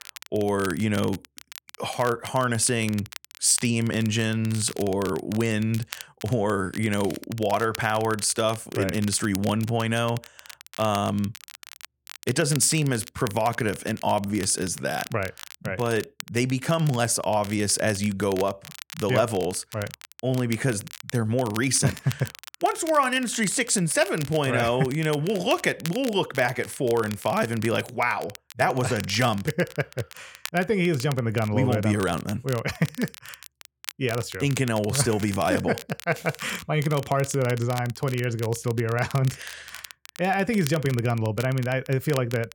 or you know heart harnessing steam engines or wind or you know water powered stuff right. in industry 1.0 um it doesn't seem as provocative and obvious as that right, right. but they become less obvious as you go up the yeah. levels right only because they're more recent once we're on industry 6 and 7.0 right. you know we'll look at we'll look back at four and five and be like wow that was a jump, and I think he he's jumping the gun a little bit. We will be around then. yeah, that's true. Inconel will still be viable. My Inconel parts that I designed twenty years ago will still be around. Yeah, I think he's jumping the gun a little bit. I mean, I, I feel like that